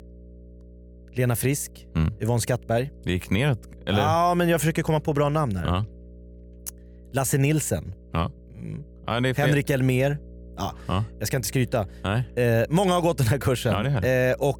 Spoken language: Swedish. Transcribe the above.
Lena Frisk, mm. Yvonne Skattberg. Det gick ner, eller? Ja, men jag försöker komma på bra namn här. Ja. Lasse Nilsen ja. Ja, Henrik fe- Elmer Ja, ja, Jag ska inte skryta. Eh, många har gått den här kursen. Ja, det är det. Eh,